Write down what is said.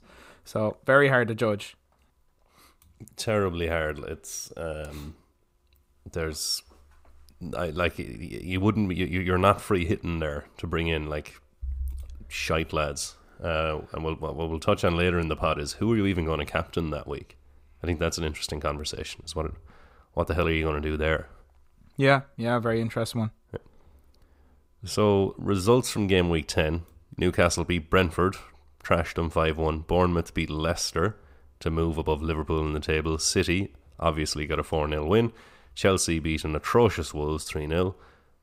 So very hard to judge. Terribly hard. It's um there's. I like you wouldn't be you, you're not free hitting there to bring in like shite lads uh and we'll, what we'll touch on later in the pod is who are you even going to captain that week i think that's an interesting conversation what, what the hell are you going to do there yeah yeah very interesting one yeah. so results from game week 10 newcastle beat brentford trashed them 5-1 bournemouth beat leicester to move above liverpool in the table city obviously got a 4-0 win Chelsea beat an atrocious Wolves 3 0.